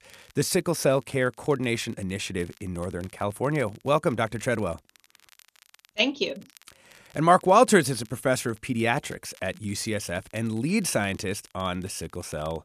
the Sickle Cell Care Coordination Initiative in Northern California. Welcome, Dr. Treadwell. Thank you. And Mark Walters is a professor of pediatrics at UCSF and lead scientist on the sickle cell